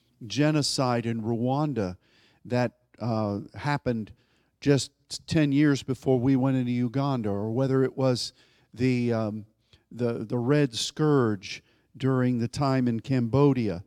genocide in Rwanda that uh, happened. Just ten years before we went into Uganda, or whether it was the, um, the the red scourge during the time in Cambodia